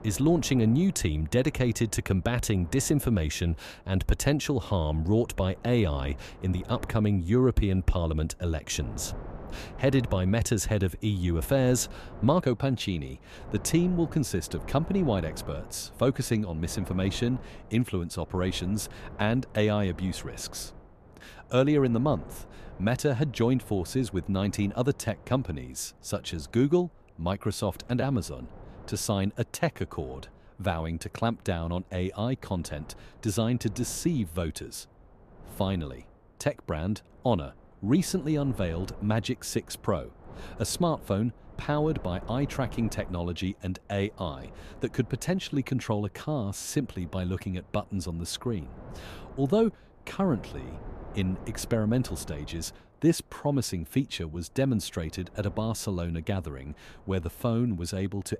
is launching a new team dedicated to combating disinformation and potential harm wrought by AI in the upcoming European Parliament elections. Headed by Meta's head of EU affairs, Marco Pancini, the team will consist of company-wide experts focusing on misinformation, influence operations, and AI abuse risks. Earlier in the month, Meta had joined forces with 19 other tech companies, such as Google, Microsoft, and Amazon, to sign a tech accord vowing to clamp down on AI content designed to deceive voters. Finally, tech brand Honor. Recently unveiled Magic 6 Pro, a smartphone powered by eye tracking technology and AI that could potentially control a car simply by looking at buttons on the screen. Although currently in experimental stages, this promising feature was demonstrated at a Barcelona gathering where the phone was able to